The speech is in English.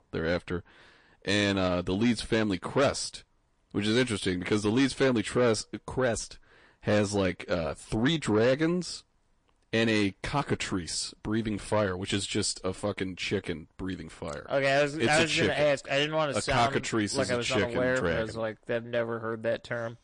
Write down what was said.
thereafter, and uh, the Leeds family crest, which is interesting, because the Leeds family crest has, like, uh, three dragons and a cockatrice breathing fire, which is just a fucking chicken breathing fire. Okay, I was, was going to ask. I didn't want to sound cockatrice like cockatrice was unaware, I was a because, like, they've never heard that term.